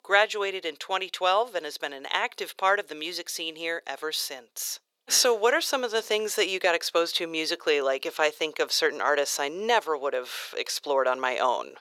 graduated in 2012, and has been an active part of the music scene here ever since. So, what are some of the things that you got exposed to musically? Like, if I think of certain artists I never would have explored on my own?